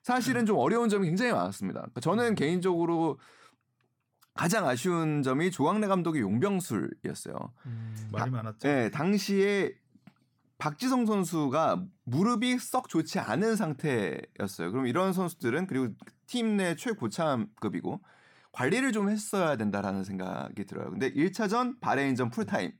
사실은 좀 어려운 점이 굉장히 많았습니다. 저는 음. 개인적으로 가장 아쉬운 점이 조강래 감독의 용병술이었어요. 말이 음, 많았죠. 예, 네, 당시에 박지성 선수가 무릎이 썩 좋지 않은 상태였어요. 그럼 이런 선수들은, 그리고 팀내 최고참급이고 관리를 좀 했어야 된다라는 생각이 들어요. 근데 1차전 바레인전 풀타임,